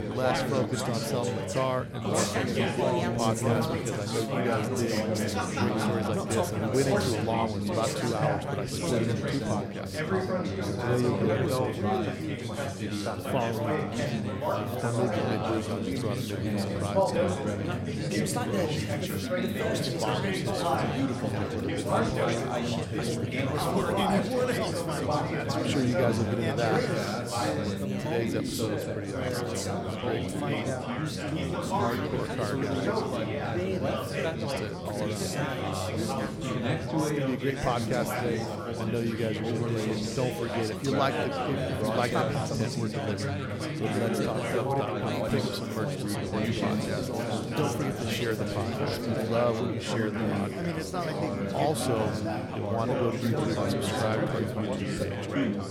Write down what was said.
less focused on selling him the car and more focused on getting him on the podcast because I know you guys dig some great stories like this, and we went into a long one. It's about two hours, but I split it into two podcasts. So today you'll get episode one the following week. Uh, or maybe midweek, I'll just throw out a midweek surprise and throw out the uh, continuation, which is his father's history and a little bit of the Porsche Outlaw history and also Porsche parts obsolete. So I'm sure you guys will get into that. Uh, but today's episode's pretty awesome, man. And it was great to meet uh, a hardcore car guy and uh, just an all around good dude. So uh, it's going to be a great podcast today. I know you guys are going to dig it. Don't forget if you like the if you like the content we're delivering. Go to letstalkdubs.com. Pick up some merch to support the podcast. And don't forget to share the podcast. We love when you share the podcast. Also, you'll want to go to YouTube and subscribe to our YouTube page.